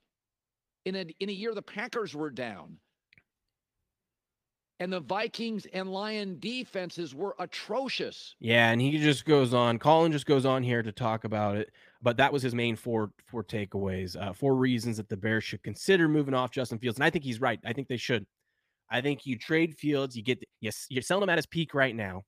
in a, in a year the packers were down and the vikings and lion defenses were atrocious yeah and he just goes on colin just goes on here to talk about it but that was his main four four takeaways uh four reasons that the bears should consider moving off justin fields and i think he's right i think they should i think you trade fields you get yes you're selling him at his peak right now